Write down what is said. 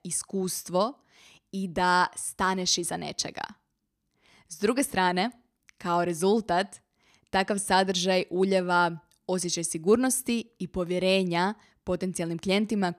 iskustvo i da staneš iza nečega. S druge strane, kao rezultat, takav sadržaj uljeva osjećaj sigurnosti i povjerenja potencijalnim klijentima